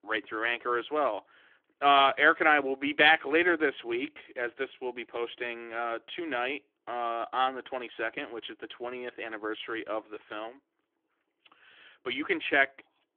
right through Anchor as well uh, Eric and I will be back later this week as this will be posting uh, tonight uh, on the 22nd, which is the 20th anniversary of the film. But you can check